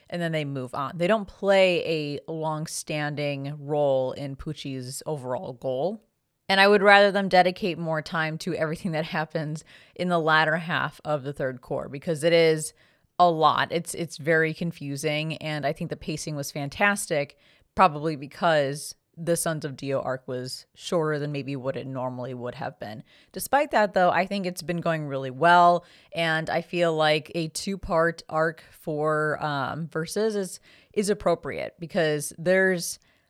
and then they move on. They don't play a long standing role in Pucci's overall goal. And I would rather them dedicate more time to everything that happens in the latter half of the third core because it is. A lot. It's it's very confusing, and I think the pacing was fantastic. Probably because the Sons of Dio arc was shorter than maybe what it normally would have been. Despite that, though, I think it's been going really well, and I feel like a two-part arc for um, Versus is is appropriate because there's